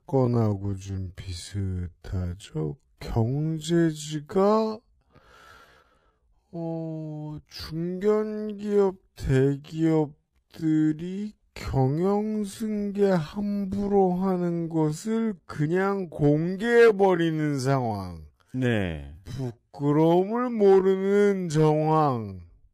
좀 비슷하죠. 경제지가 어, 중견기업, 대기업들이 경영승계 함부로 하는 것을 그냥 공개해버리는 상황. 네. 부끄러움을 모르는 정황.